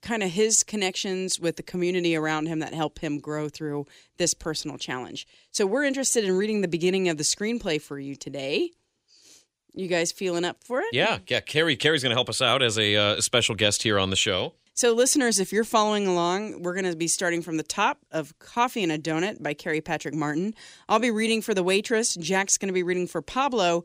kind of his connections with the community around him that helped him grow through this personal challenge. So we're interested in reading the beginning of the screenplay for you today. You guys feeling up for it? Yeah, yeah. Carrie, Carrie's going to help us out as a uh, special guest here on the show. So, listeners, if you're following along, we're going to be starting from the top of Coffee and a Donut by Carrie Patrick Martin. I'll be reading for The Waitress. Jack's going to be reading for Pablo.